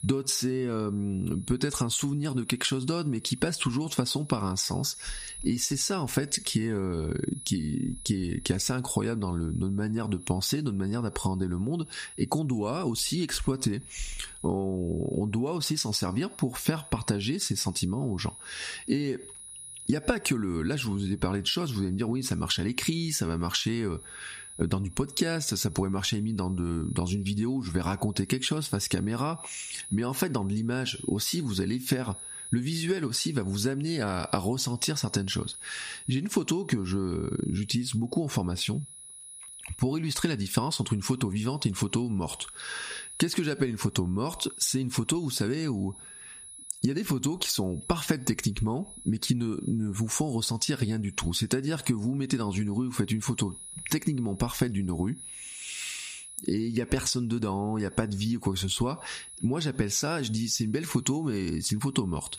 d'autres c'est euh, peut-être un souvenir de quelque chose d'autre mais qui passe toujours de façon par un sens et c'est ça en fait qui est, euh, qui, est qui est qui est assez incroyable dans le, notre manière de penser, notre manière d'appréhender le monde et qu'on doit aussi exploiter. On doit aussi s'en servir pour faire partager ses sentiments aux gens. Et il n'y a pas que le. Là, je vous ai parlé de choses, vous allez me dire, oui, ça marche à l'écrit, ça va marcher dans du podcast, ça pourrait marcher dans une vidéo où je vais raconter quelque chose face caméra. Mais en fait, dans de l'image aussi, vous allez faire. Le visuel aussi va vous amener à ressentir certaines choses. J'ai une photo que je... j'utilise beaucoup en formation pour illustrer la différence entre une photo vivante et une photo morte. Qu'est-ce que j'appelle une photo morte C'est une photo, vous savez, où il y a des photos qui sont parfaites techniquement, mais qui ne, ne vous font ressentir rien du tout. C'est-à-dire que vous, vous mettez dans une rue, vous faites une photo techniquement parfaite d'une rue, et il n'y a personne dedans, il n'y a pas de vie ou quoi que ce soit. Moi j'appelle ça, je dis c'est une belle photo, mais c'est une photo morte.